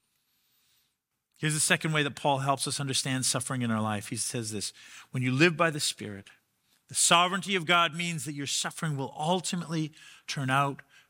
Here's the second way that Paul helps us understand suffering in our life. He says this when you live by the Spirit, the sovereignty of God means that your suffering will ultimately turn out